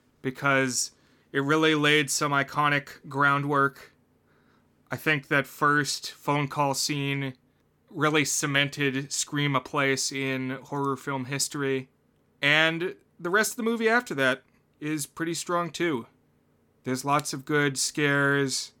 because it really laid some iconic groundwork. I think that first phone call scene really cemented scream a place in horror film history and the rest of the movie after that is pretty strong too there's lots of good scares